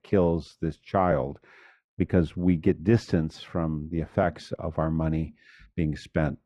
kills this child because we get distance from the effects of our money being spent.